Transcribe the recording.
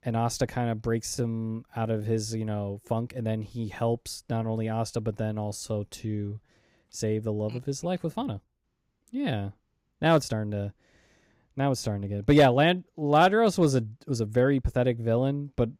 And Asta kind of breaks him out of his, you know, funk, and then he helps not only Asta, but then also to save the love of his life with Fauna. Yeah. Now it's starting to now it's starting to get but yeah, Land Ladros was a was a very pathetic villain, but